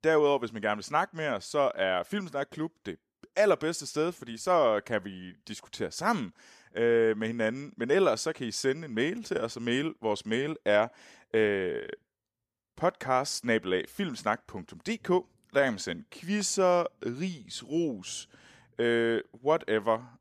derudover, hvis man gerne vil snakke med så er filmstærklub det allerbedste sted, fordi så kan vi diskutere sammen øh, med hinanden. Men ellers, så kan I sende en mail til os, altså Mail vores mail er øh, podcast-filmsnak.dk Der kan man sende quizzer, ris, ros, øh, whatever,